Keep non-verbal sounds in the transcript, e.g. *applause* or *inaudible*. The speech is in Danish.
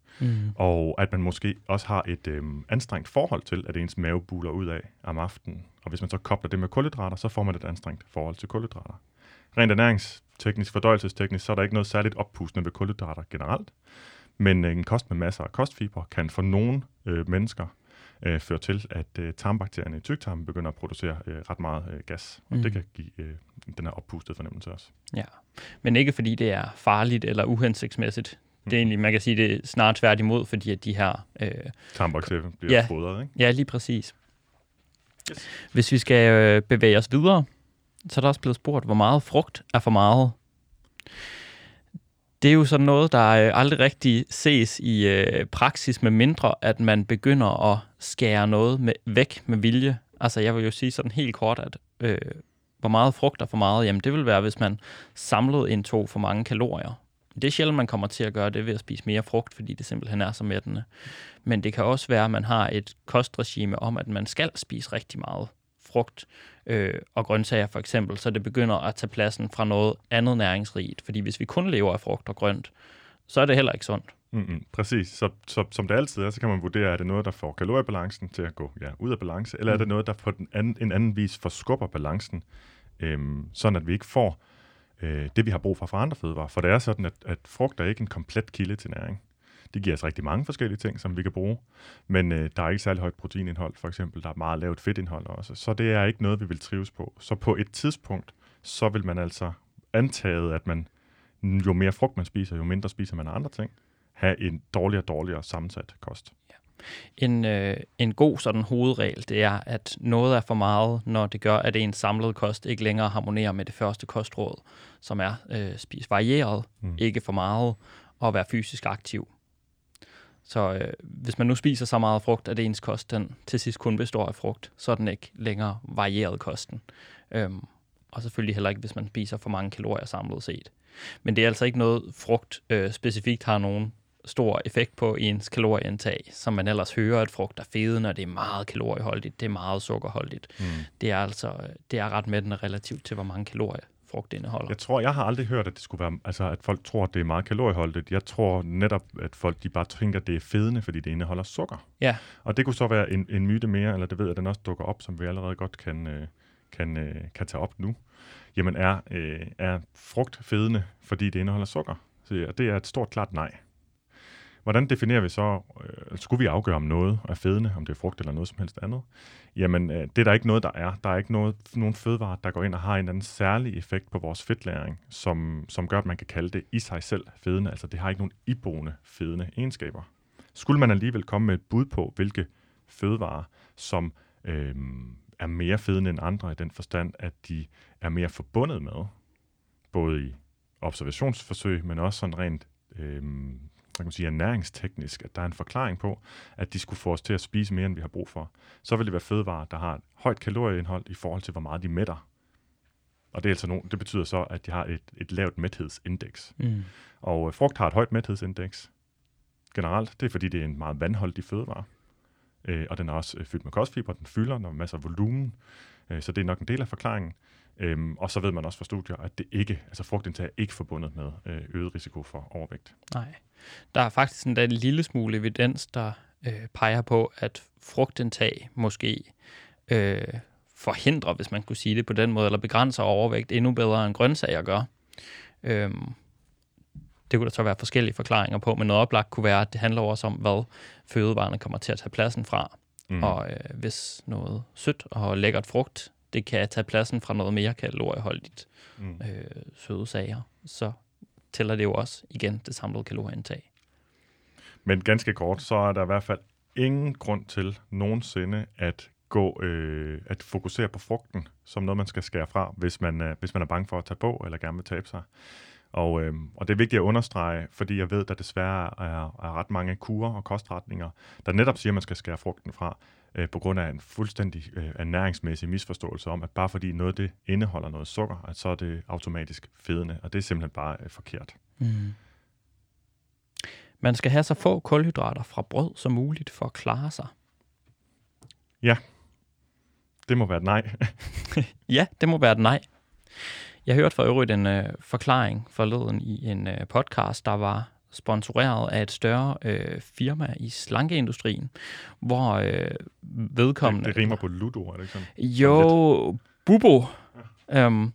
Og at man måske også har et øhm, anstrengt forhold til, at ens mave buler ud af om aftenen. Og hvis man så kobler det med kulhydrater, så får man et anstrengt forhold til kulhydrater. Rent ernæringsteknisk, fordøjelsesteknisk, så er der ikke noget særligt oppustende ved kuldedarter generelt, men en kost med masser af kostfiber kan for nogle øh, mennesker øh, føre til, at øh, tarmbakterierne i tygtarmen begynder at producere øh, ret meget øh, gas, og mm. det kan give øh, den her oppustede fornemmelse også. Ja. Men ikke fordi det er farligt eller uhensigtsmæssigt. Det er mm. egentlig, man kan sige, at det er snart svært imod, fordi de her... Øh, Tarmbakterier k- bliver yeah. fodret, ikke? Ja, lige præcis. Yes. Hvis vi skal øh, bevæge os videre... Så er der også blevet spurgt, hvor meget frugt er for meget. Det er jo sådan noget, der aldrig rigtig ses i praksis, med mindre, at man begynder at skære noget med, væk med vilje. Altså jeg vil jo sige sådan helt kort, at øh, hvor meget frugt er for meget, jamen det vil være, hvis man samlede en to for mange kalorier. Det er sjældent man kommer til at gøre det ved at spise mere frugt, fordi det simpelthen er så mættende. Men det kan også være, at man har et kostregime om, at man skal spise rigtig meget frugt og grøntsager for eksempel, så det begynder at tage pladsen fra noget andet næringsrigt. Fordi hvis vi kun lever af frugt og grønt, så er det heller ikke sundt. Mm-hmm. Præcis. Så, så som det altid er, så kan man vurdere, er det noget, der får kaloriebalancen til at gå ja, ud af balance, eller mm. er det noget, der på en, en anden vis forskubber balancen, øhm, sådan at vi ikke får øh, det, vi har brug for fra andre fødevarer. For det er sådan, at, at frugt er ikke en komplet kilde til næring. Det giver os altså rigtig mange forskellige ting, som vi kan bruge, men øh, der er ikke særlig højt proteinindhold, for eksempel der er meget lavt fedtindhold også, så det er ikke noget, vi vil trives på. Så på et tidspunkt, så vil man altså antage, at man jo mere frugt man spiser, jo mindre spiser man andre ting, have en dårligere, og dårligere sammensat kost. Ja. En øh, en god sådan hovedregel, det er, at noget er for meget, når det gør, at det en samlet kost ikke længere harmonerer med det første kostråd, som er øh, spis varieret, mm. ikke for meget og være fysisk aktiv. Så øh, hvis man nu spiser så meget af frugt, at ens kost den til sidst kun består af frugt, så er den ikke længere varieret kosten. Øhm, og selvfølgelig heller ikke, hvis man spiser for mange kalorier samlet set. Men det er altså ikke noget, frugt øh, specifikt har nogen stor effekt på ens kalorieindtag, Som man ellers hører, at frugt er fede, og det er meget kalorieholdigt, det er meget sukkerholdigt. Mm. Det er altså det er ret mættende relativt til, hvor mange kalorier. Frugt, jeg tror, jeg har aldrig hørt, at det skulle være, altså, at folk tror, at det er meget kalorieholdigt. Jeg tror netop, at folk de bare tænker, at det er fedende, fordi det indeholder sukker. Ja. Og det kunne så være en, en, myte mere, eller det ved jeg, at den også dukker op, som vi allerede godt kan, kan, kan, kan tage op nu. Jamen, er, er frugt fedende, fordi det indeholder sukker? Så ja, det er et stort klart nej. Hvordan definerer vi så, skulle vi afgøre om noget er fedende, om det er frugt eller noget som helst andet? Jamen det er der ikke noget, der er. Der er ikke noget, nogen fødevare, der går ind og har en eller anden særlig effekt på vores fedtlæring, som, som gør, at man kan kalde det i sig selv fedende, altså det har ikke nogen iboende fedende egenskaber. Skulle man alligevel komme med et bud på, hvilke fødevare, som øh, er mere fedende end andre i den forstand, at de er mere forbundet med, både i observationsforsøg, men også sådan rent øh, så kan man sige, ernæringsteknisk, at der er en forklaring på, at de skulle få os til at spise mere, end vi har brug for, så vil det være fødevarer, der har et højt kalorieindhold i forhold til, hvor meget de mætter. Og det, er altså nogen, det betyder så, at de har et, et lavt mæthedsindeks. Mm. Og frugt har et højt mæthedsindeks generelt. Det er, fordi det er en meget vandholdig fødevare. og den er også fyldt med kostfiber. Den fylder, når masser af volumen. så det er nok en del af forklaringen. Øhm, og så ved man også fra studier, at det ikke altså frugtindtag er ikke forbundet med øget risiko for overvægt. Nej, der er faktisk en der en lille smule evidens, der øh, peger på, at frugtindtag måske øh, forhindrer, hvis man kunne sige det på den måde, eller begrænser overvægt endnu bedre end grøntsager gør. Øh, det kunne der så være forskellige forklaringer på, men noget oplagt kunne være, at det handler også om, hvad fødevarene kommer til at tage pladsen fra, mm. og øh, hvis noget sødt og lækkert frugt, det kan tage pladsen fra noget mere kalorieholdigt. Mm. Øh, søde sager. Så tæller det jo også igen det samlede kalorieindtag. Men ganske kort, så er der i hvert fald ingen grund til nogensinde at, gå, øh, at fokusere på frugten som noget, man skal skære fra, hvis man, øh, hvis man er bange for at tage på eller gerne vil tabe sig. Og, øh, og det er vigtigt at understrege, fordi jeg ved, at der desværre er, er ret mange kurer og kostretninger, der netop siger, at man skal skære frugten fra på grund af en fuldstændig ernæringsmæssig misforståelse om, at bare fordi noget det indeholder noget sukker, at så er det automatisk fedende, og det er simpelthen bare forkert. Mm. Man skal have så få koldhydrater fra brød som muligt for at klare sig. Ja, det må være et nej. *laughs* ja, det må være et nej. Jeg hørte for øvrigt den forklaring forleden i en podcast, der var sponsoreret af et større øh, firma i slankeindustrien, hvor øh, vedkommende... Ja, det rimer på Ludo, er det ikke sådan Jo, let? Bubo, ja. øhm,